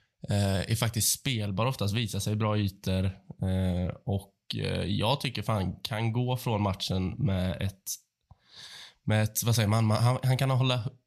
Eh, är faktiskt spelbar oftast, visar sig bra ytor. Eh, och, eh, jag tycker att han kan gå från matchen med ett... Med ett vad säger man, man, han, han, kan hålla,